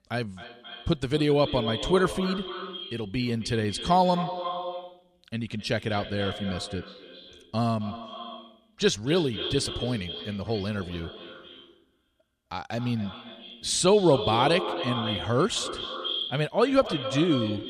I've put the video up on my Twitter feed. It'll be in today's column and you can check it out there if you missed it. Um, just really disappointing in the whole interview. I mean, so robotic and rehearsed. I mean, all you have to do